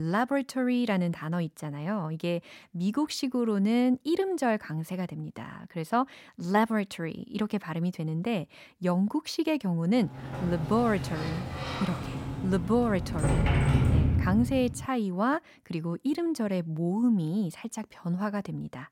laboratory라는 단어 있잖아요. 이게 미국식으로는 이름절 강세가 됩니다. 그래서 laboratory 이렇게 발음이 되는데 영국식의 경우는 laboratory 이렇게 laboratory 네 강세의 차이와 그리고 이름절의 모음이 살짝 변화가 됩니다.